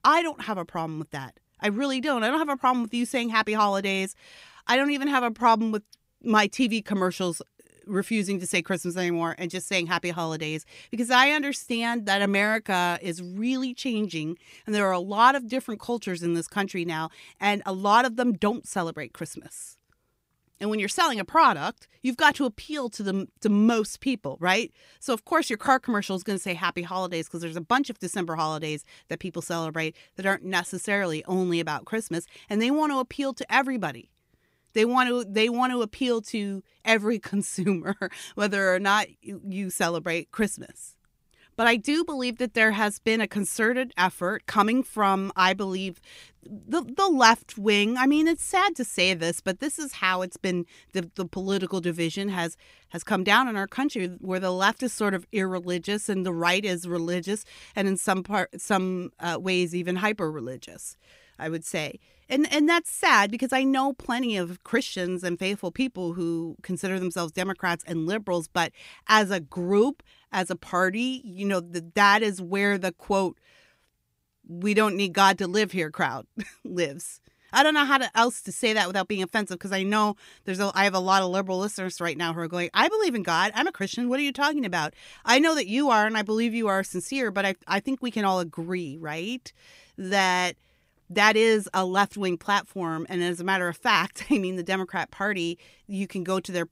I don't have a problem with that. I really don't. I don't have a problem with you saying Happy Holidays. I don't even have a problem with. My TV commercials refusing to say Christmas anymore and just saying happy holidays because I understand that America is really changing and there are a lot of different cultures in this country now, and a lot of them don't celebrate Christmas. And when you're selling a product, you've got to appeal to them, to most people, right? So, of course, your car commercial is going to say happy holidays because there's a bunch of December holidays that people celebrate that aren't necessarily only about Christmas and they want to appeal to everybody they want to they want to appeal to every consumer whether or not you celebrate christmas but i do believe that there has been a concerted effort coming from i believe the, the left wing i mean it's sad to say this but this is how it's been the the political division has, has come down in our country where the left is sort of irreligious and the right is religious and in some part some uh, ways even hyper religious i would say and and that's sad because I know plenty of Christians and faithful people who consider themselves Democrats and liberals but as a group as a party you know the, that is where the quote we don't need god to live here crowd lives. I don't know how to, else to say that without being offensive because I know there's a, I have a lot of liberal listeners right now who are going I believe in god I'm a christian what are you talking about? I know that you are and I believe you are sincere but I I think we can all agree right that that is a left wing platform and as a matter of fact i mean the democrat party you can go to their